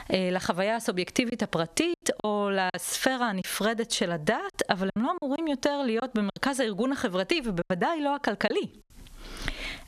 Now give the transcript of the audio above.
לחוויה הסובייקטיבית הפרטית, או לספירה הנפרדת של הדת, אבל הם לא אמורים יותר להיות במרכז הארגון החברתי, ובוודאי לא הכלכלי.